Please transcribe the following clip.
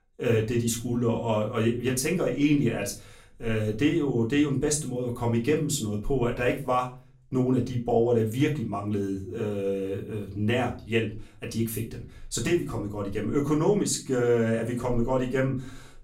det, de skulle. Og, og jeg tænker egentlig, at øh, det er jo, jo en bedste måde at komme igennem sådan noget på, at der ikke var nogen af de borgere, der virkelig manglede øh, nær hjælp, at de ikke fik den. Så det er vi kommet godt igennem. Økonomisk øh, er vi kommet godt igennem.